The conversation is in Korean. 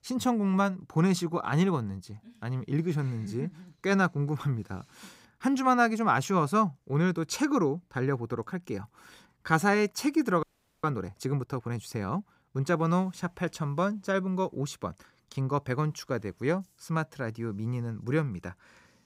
신청곡만 보내시고 안 읽었는지 아니면 읽으셨는지 꽤나 궁금합니다. 한 주만 하기 좀 아쉬워서 오늘도 책으로 달려보도록 할게요. 가사에 책이 들어간 노래 지금부터 보내주세요. 문자 번호 샵 8,000번 짧은 거 50원 긴거 100원 추가되고요. 스마트 라디오 미니는 무료입니다.